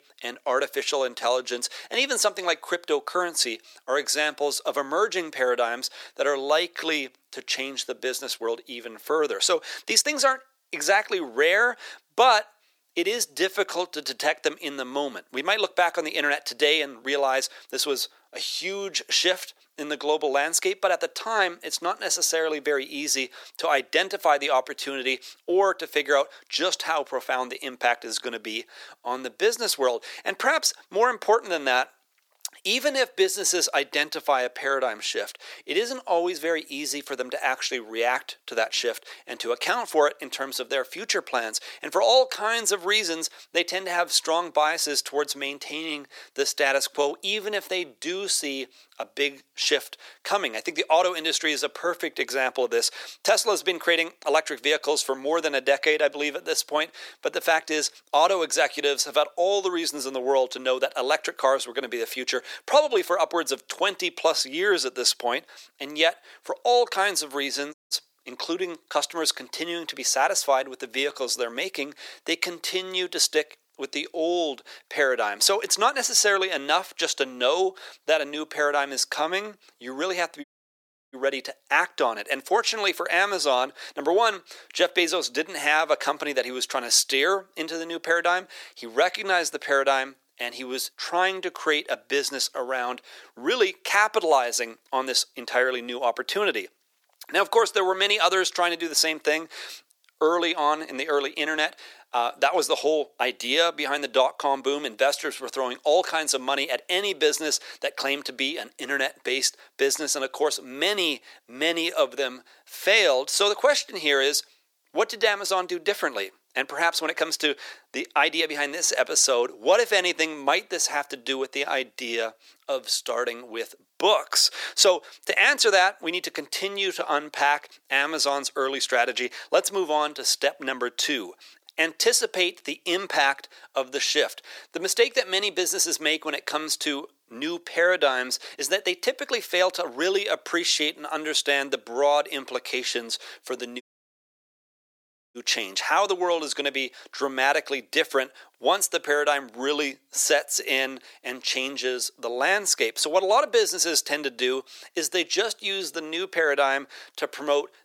and artificial intelligence, and even something like cryptocurrency are examples of emerging paradigms that are likely to change the business world even further. So these things aren't exactly rare, but it is difficult to detect them in the moment. We might look back on the internet today and realize this was a huge shift. In the global landscape, but at the time, it's not necessarily very easy to identify the opportunity or to figure out just how profound the impact is going to be on the business world. And perhaps more important than that, even if businesses identify a paradigm shift, it isn't always very easy for them to actually react to that shift and to account for it in terms of their future plans. And for all kinds of reasons, they tend to have strong biases towards maintaining the status quo, even if they do see. A big shift coming. I think the auto industry is a perfect example of this. Tesla has been creating electric vehicles for more than a decade, I believe, at this point. But the fact is, auto executives have had all the reasons in the world to know that electric cars were going to be the future, probably for upwards of 20 plus years at this point. And yet, for all kinds of reasons, including customers continuing to be satisfied with the vehicles they're making, they continue to stick. With the old paradigm. So it's not necessarily enough just to know that a new paradigm is coming. You really have to be ready to act on it. And fortunately for Amazon, number one, Jeff Bezos didn't have a company that he was trying to steer into the new paradigm. He recognized the paradigm and he was trying to create a business around really capitalizing on this entirely new opportunity. Now, of course, there were many others trying to do the same thing. Early on in the early internet, uh, that was the whole idea behind the dot com boom. Investors were throwing all kinds of money at any business that claimed to be an internet based business. And of course, many, many of them failed. So the question here is. What did Amazon do differently? And perhaps when it comes to the idea behind this episode, what, if anything, might this have to do with the idea of starting with books? So, to answer that, we need to continue to unpack Amazon's early strategy. Let's move on to step number two anticipate the impact of the shift. The mistake that many businesses make when it comes to new paradigms is that they typically fail to really appreciate and understand the broad implications for the new change how the world is going to be dramatically different once the paradigm really sets in and changes the landscape so what a lot of businesses tend to do is they just use the new paradigm to promote